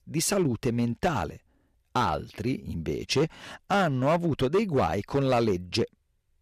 di salute mentale, altri invece hanno avuto dei guai con la legge.